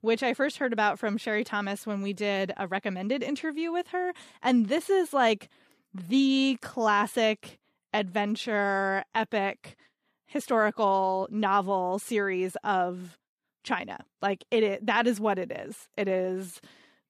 which I first heard about from Sherry Thomas when we did a recommended interview with her. And this is like the classic adventure epic historical novel series of china like it is, that is what it is it is